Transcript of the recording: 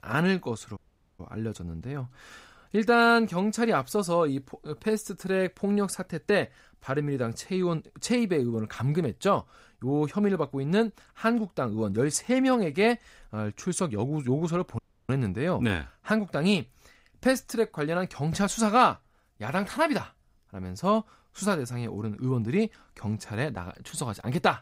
않을 것으로 알려졌는데요. 일단, 경찰이 앞서서 이 패스트 트랙 폭력 사태 때 바른미리당 최이원 채이베 의원을 감금했죠. 요 혐의를 받고 있는 한국당 의원 13명에게 출석 요구, 서를 보냈는데요. 네. 한국당이 패스트 트랙 관련한 경찰 수사가 야당 탄압이다! 라면서 수사 대상에 오른 의원들이 경찰에 나가 출석하지 않겠다.